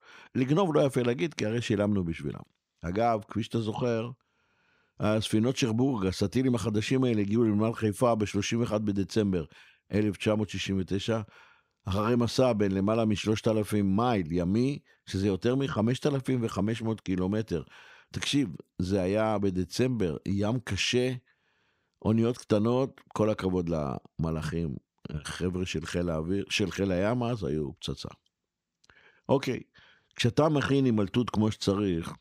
לגנוב לא יפה להגיד, כי הרי שילמנו בשבילם. אגב, כפי שאתה זוכר, הספינות שרבור, הסטילים החדשים האלה, הגיעו לנמל חיפה ב-31 בדצמבר 1969. אחרי מסע בין למעלה משלושת אלפים מייל ימי, שזה יותר מ-5,500 קילומטר. תקשיב, זה היה בדצמבר, ים קשה, אוניות קטנות, כל הכבוד למלאכים, חבר'ה של חיל האוויר, של חיל הים, אז היו פצצה. אוקיי, כשאתה מכין הימלטות כמו שצריך,